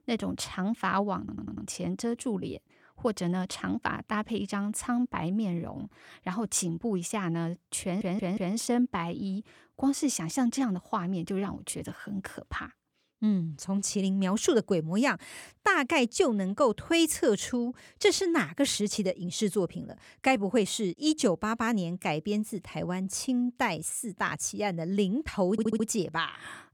那种长发往前遮住脸，或者呢长发搭配一张苍白面容，然后颈部一下呢全身白衣，光是想象这样的画面就让我觉得很可怕。嗯，从麒麟描述的鬼模样，大概就能够推测出这是哪个时期的影视作品了。该不会是一九八八年改编自台湾清代四大奇案的《零头姐》吧